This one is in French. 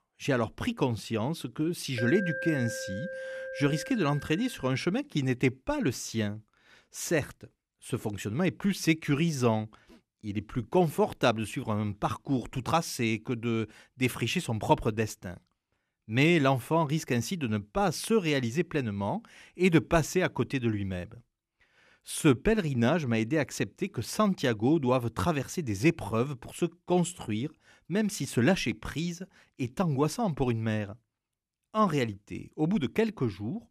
J'ai alors pris conscience que si je l'éduquais ainsi, je risquais de l'entraîner sur un chemin qui n'était pas le sien. Certes, ce fonctionnement est plus sécurisant. Il est plus confortable de suivre un parcours tout tracé que de défricher son propre destin. Mais l'enfant risque ainsi de ne pas se réaliser pleinement et de passer à côté de lui-même. Ce pèlerinage m'a aidé à accepter que Santiago doive traverser des épreuves pour se construire, même si se lâcher prise est angoissant pour une mère. En réalité, au bout de quelques jours,